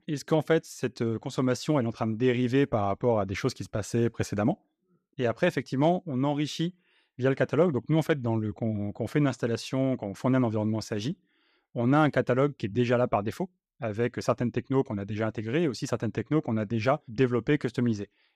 Est-ce qu'en fait, cette consommation elle est en train de dériver par rapport à des choses qui se passaient précédemment Et après, effectivement, on enrichit via le catalogue. Donc nous, en fait, quand on qu'on fait une installation, quand on fournit un environnement SAGI, on a un catalogue qui est déjà là par défaut, avec certaines technos qu'on a déjà intégrées et aussi certaines technos qu'on a déjà développées, customisées.